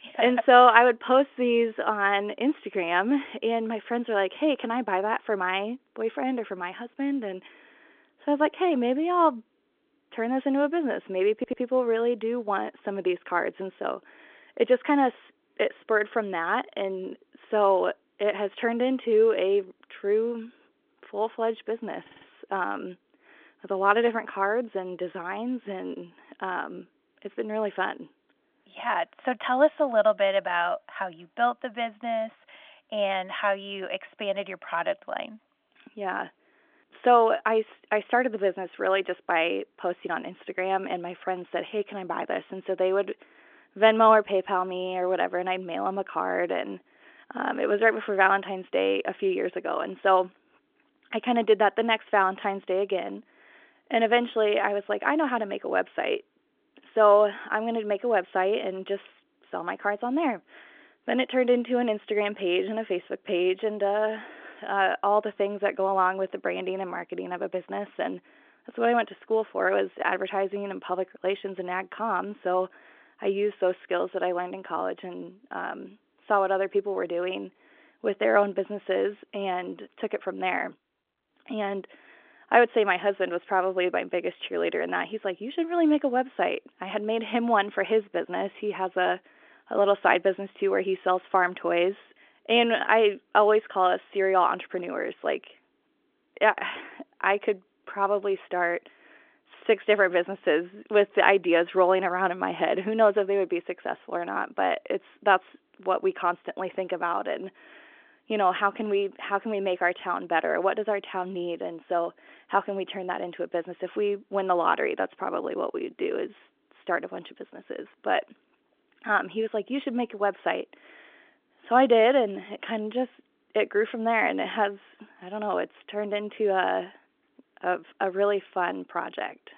and so i would post these on instagram and my friends were like hey can i buy that for my boyfriend or for my husband and so i was like hey maybe i'll turn this into a business maybe people really do want some of these cards and so it just kind of it spurred from that and so it has turned into a true full-fledged business um, with a lot of different cards and designs and um, it's been really fun yeah so tell us a little bit about how you built the business and how you expanded your product line yeah so I, I started the business really just by posting on Instagram and my friends said, "Hey, can I buy this?" And so they would Venmo or PayPal me or whatever and I'd mail them a card and um, it was right before Valentine's Day a few years ago. and so I kind of did that the next Valentine's Day again. and eventually I was like, I know how to make a website, so I'm gonna make a website and just sell my cards on there. Then it turned into an Instagram page and a Facebook page and uh... Uh, all the things that go along with the branding and marketing of a business and that's what i went to school for was advertising and public relations and agcom so i used those skills that i learned in college and um, saw what other people were doing with their own businesses and took it from there and i would say my husband was probably my biggest cheerleader in that he's like you should really make a website i had made him one for his business he has a, a little side business too where he sells farm toys and I always call us serial entrepreneurs. Like, yeah, I could probably start six different businesses with the ideas rolling around in my head. Who knows if they would be successful or not? But it's that's what we constantly think about. And you know, how can we how can we make our town better? What does our town need? And so, how can we turn that into a business? If we win the lottery, that's probably what we'd do is start a bunch of businesses. But um, he was like, you should make a website. So I did, and it kind of just it grew from there and it has I don't know it's turned into a, a a really fun project.